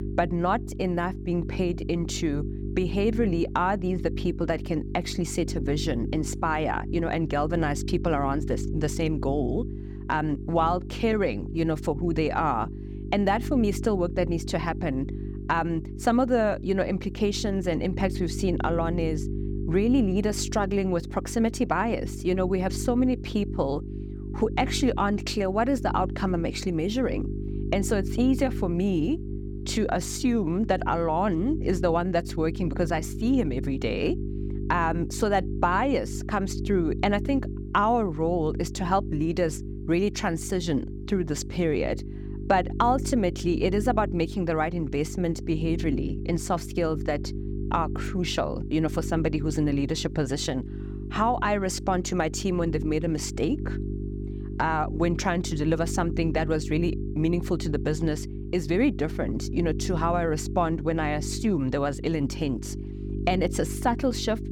but not enough being paid into. Behaviorally, are these the people that can actually set a vision, inspire, you know, and galvanize people around this the same goal, um, while caring, you know, for who they are, and that for me is still work that needs to happen. Um, some of the you know implications and impacts we've seen alone is really leaders struggling with proximity bias. You know, we have so many people who actually aren't clear what is the outcome I'm actually measuring, and so it's easier for me. To assume that Alon is the one that's working because I see him every day, um, so that bias comes through. and I think our role is to help leaders really transition through this period. But ultimately, it is about making the right investment behaviorally in soft skills that are crucial, you know for somebody who's in a leadership position. How I respond to my team when they've made a mistake, uh, when trying to deliver something that was really meaningful to the business is very different, you know, to how I respond when I assume there was ill intent, and it's a subtle